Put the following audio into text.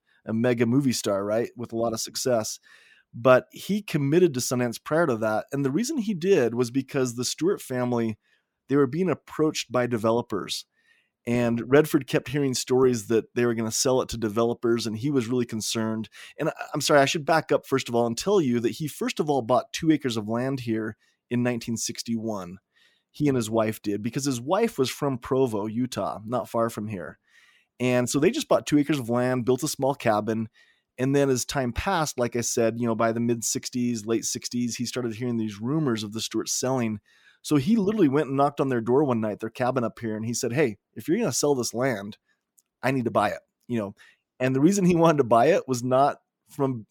a mega movie star right with a lot of success but he committed to sundance prior to that and the reason he did was because the stewart family they were being approached by developers and redford kept hearing stories that they were going to sell it to developers and he was really concerned and i'm sorry i should back up first of all and tell you that he first of all bought 2 acres of land here in 1961 he and his wife did because his wife was from provo utah not far from here and so they just bought 2 acres of land built a small cabin and then as time passed like i said you know by the mid 60s late 60s he started hearing these rumors of the stuart selling so he literally went and knocked on their door one night their cabin up here and he said, "Hey, if you're going to sell this land, I need to buy it." You know, and the reason he wanted to buy it was not from